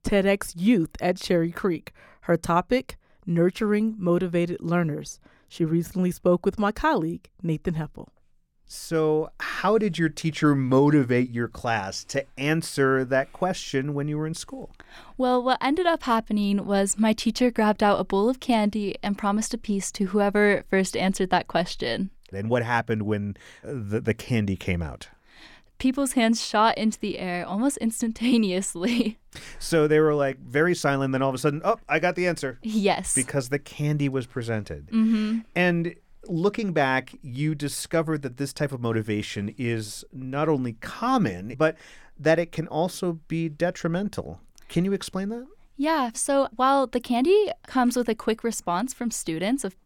TEDx Youth at Cherry Creek. Her topic: nurturing motivated learners. She recently spoke with my colleague Nathan Heppel so how did your teacher motivate your class to answer that question when you were in school well what ended up happening was my teacher grabbed out a bowl of candy and promised a piece to whoever first answered that question and what happened when the, the candy came out people's hands shot into the air almost instantaneously so they were like very silent then all of a sudden oh i got the answer yes because the candy was presented mm-hmm. and. Looking back, you discovered that this type of motivation is not only common, but that it can also be detrimental. Can you explain that? Yeah. So while the candy comes with a quick response from students, of